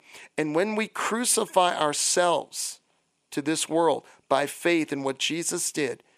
And when we crucify ourselves to this world by faith in what Jesus did,